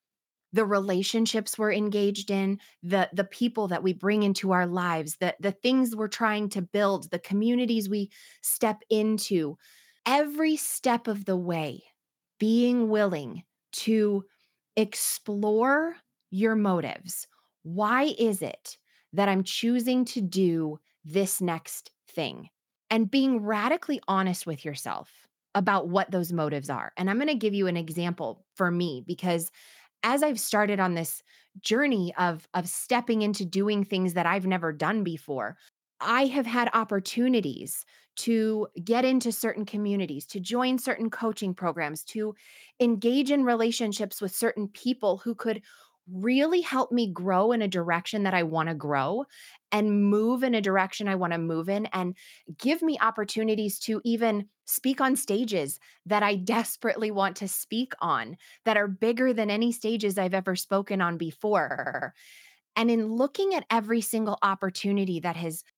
the relationships we're engaged in, the, the people that we bring into our lives, the the things we're trying to build, the communities we step into, every step of the way, being willing to. Explore your motives. Why is it that I'm choosing to do this next thing? And being radically honest with yourself about what those motives are. And I'm going to give you an example for me, because as I've started on this journey of, of stepping into doing things that I've never done before, I have had opportunities. To get into certain communities, to join certain coaching programs, to engage in relationships with certain people who could really help me grow in a direction that I want to grow and move in a direction I want to move in, and give me opportunities to even speak on stages that I desperately want to speak on that are bigger than any stages I've ever spoken on before. And in looking at every single opportunity that has